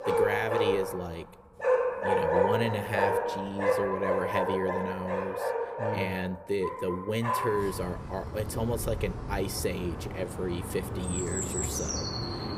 The gravity is like you know, one and a half Gs or whatever heavier than ours. Mm. And the the winters are, are it's almost like an ice age every fifty years or so.